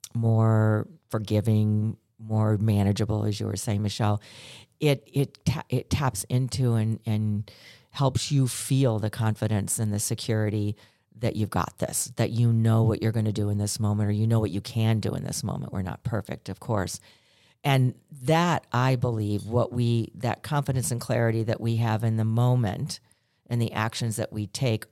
more forgiving, more manageable, as you were saying, Michelle. It it ta- it taps into and and helps you feel the confidence and the security that you've got this, that you know what you're going to do in this moment, or you know what you can do in this moment. We're not perfect, of course and that i believe what we that confidence and clarity that we have in the moment and the actions that we take